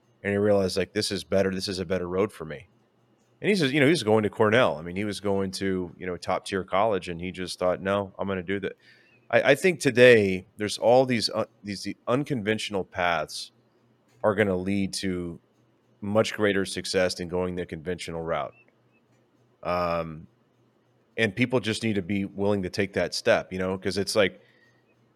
and he realized like this is better. This is a better road for me. And he says, you know, he's going to Cornell. I mean, he was going to you know top tier college, and he just thought, no, I'm going to do that. I, I think today there's all these un- these the unconventional paths are going to lead to much greater success than going the conventional route. Um. And people just need to be willing to take that step, you know, because it's like,